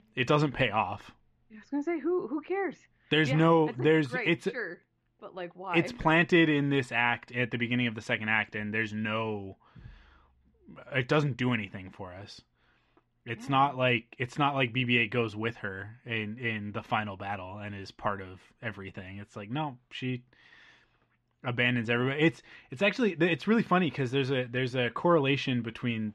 it doesn't pay off I was gonna say who who cares. There's yes, no there's it's, right, it's sure, but like why it's planted in this act at the beginning of the second act and there's no. It doesn't do anything for us. It's yeah. not like it's not like BB8 goes with her in in the final battle and is part of everything. It's like no, she. Abandons everybody. It's it's actually it's really funny because there's a there's a correlation between